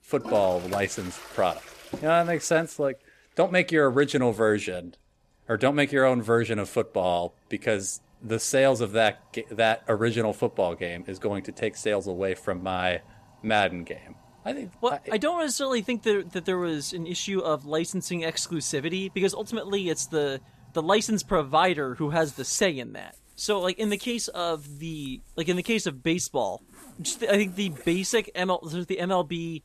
football licensed product. You know, that makes sense. Like don't make your original version or don't make your own version of football because the sales of that that original football game is going to take sales away from my Madden game. I think. Well, I, I don't necessarily think that, that there was an issue of licensing exclusivity because ultimately it's the the license provider who has the say in that. So, like in the case of the like in the case of baseball, the, I think the basic ML, the MLB